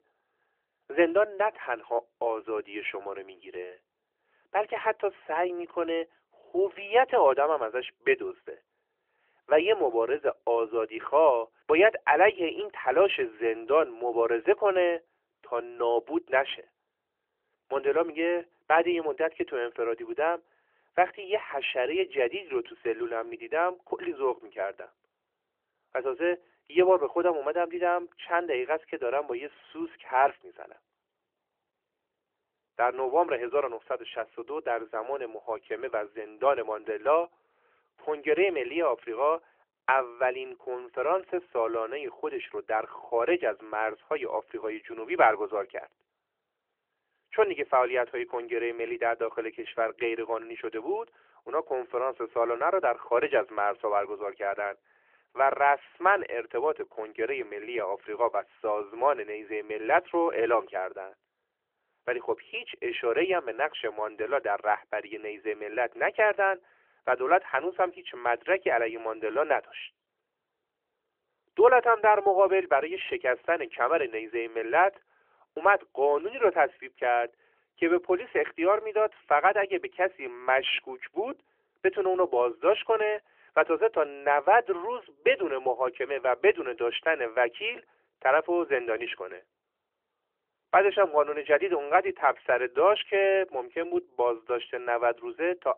زندان نه تنها آزادی شما رو میگیره بلکه حتی سعی میکنه هویت آدم هم ازش بدزده و یه مبارز آزادی خواه باید علیه این تلاش زندان مبارزه کنه تا نابود نشه مندلا میگه بعد یه مدت که تو انفرادی بودم وقتی یه حشره جدید رو تو سلولم میدیدم کلی زوغ میکردم و تازه یه بار به خودم اومدم دیدم چند دقیقه است که دارم با یه سوسک حرف میزنم در نوامبر 1962 در زمان محاکمه و زندان ماندلا کنگره ملی آفریقا اولین کنفرانس سالانه خودش را در خارج از مرزهای آفریقای جنوبی برگزار کرد چون دیگه فعالیت های کنگره ملی در داخل کشور غیرقانونی شده بود اونا کنفرانس سالانه را در خارج از مرزها برگزار کردند و رسما ارتباط کنگره ملی آفریقا و سازمان نیزه ملت رو اعلام کردند. ولی خب هیچ اشاره هم به نقش ماندلا در رهبری نیزه ملت نکردن و دولت هنوز هم هیچ مدرکی علیه ماندلا نداشت. دولت هم در مقابل برای شکستن کمر نیزه ملت اومد قانونی را تصفیب کرد که به پلیس اختیار میداد فقط اگه به کسی مشکوک بود بتونه اونو بازداشت کنه و تازه تا 90 روز بدون محاکمه و بدون داشتن وکیل طرف و زندانیش کنه بعدش هم قانون جدید اونقدی تبصره داشت که ممکن بود بازداشت 90 روزه تا